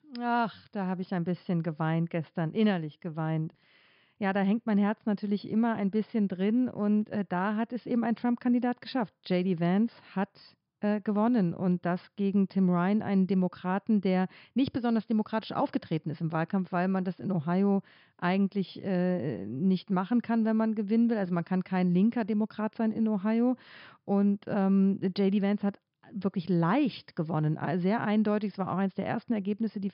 Ach, da habe ich ein bisschen geweint gestern, innerlich geweint. Ja, da hängt mein Herz natürlich immer ein bisschen drin. Und äh, da hat es eben ein Trump-Kandidat geschafft. JD Vance hat gewonnen und das gegen Tim Ryan, einen Demokraten, der nicht besonders demokratisch aufgetreten ist im Wahlkampf, weil man das in Ohio eigentlich äh, nicht machen kann, wenn man gewinnen will. Also man kann kein linker Demokrat sein in Ohio. Und ähm, JD Vance hat wirklich leicht gewonnen, sehr eindeutig. Es war auch eines der ersten Ergebnisse, die